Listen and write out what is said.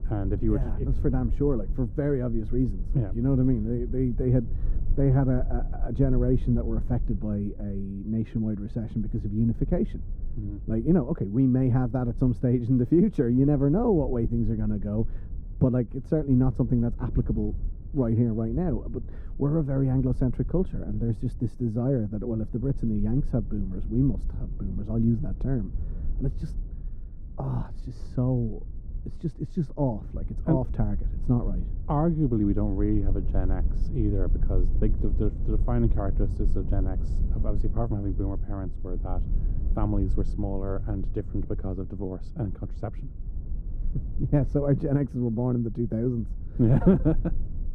and if you were yeah, just, if, that's for damn sure like for very obvious reasons like, yeah. you know what i mean they, they, they had, they had a, a generation that were affected by a nationwide recession because of unification mm-hmm. like you know okay we may have that at some stage in the future you never know what way things are going to go but like it's certainly not something that's applicable right here right now but we're a very anglocentric culture and there's just this desire that well if the brits and the yanks have boomers we must have boomers i'll use that term and it's just oh it's just so it's just it's just off, like it's and off target. It's not right. Arguably, we don't really have a Gen X either because the big the, the defining characteristics of Gen X, obviously apart from having boomer parents, were that families were smaller and different because of divorce and contraception. yeah, so our Gen Xs were born in the two thousands. Yeah.